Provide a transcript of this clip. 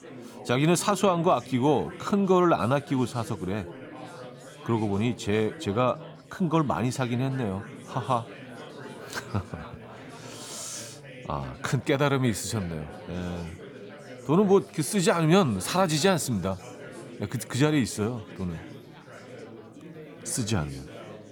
자기는 사소한 거 아끼고 큰 거를 안 아끼고 사서 그래. 그러고 보니 제 제가 큰걸 많이 사긴 했네요. 하하. 아, 큰 깨달음이 있으셨네요. 예. 돈은 뭐 그, 쓰지 않으면 사라지지 않습니다. 그그 그 자리에 있어요, 돈은. 쓰지 않으면.